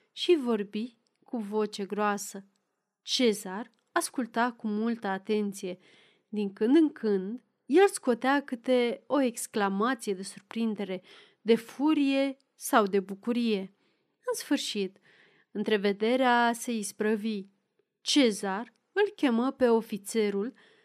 și vorbi cu voce groasă. Cezar asculta cu multă atenție. Din când în când, el scotea câte o exclamație de surprindere, de furie sau de bucurie. În sfârșit, Întrevederea se isprăvi. Cezar îl chemă pe ofițerul